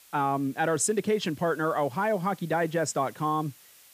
um at our syndication partner ohiohockeydigest.com.